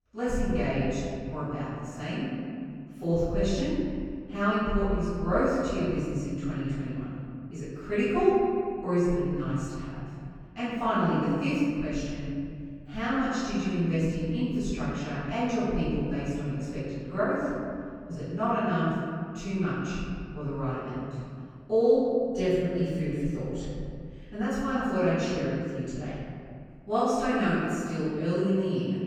less engaged, or about the same? Fourth question, how important is growth to your business in 2021? Is it critical or is it a nice to have? And finally, the fifth question how much did you invest in infrastructure and your people based on expected growth? Was it not enough, too much, or the right amount? All definitely food for thought. And that's why I thought I'd share it with you today. Whilst I know it's still early in the year,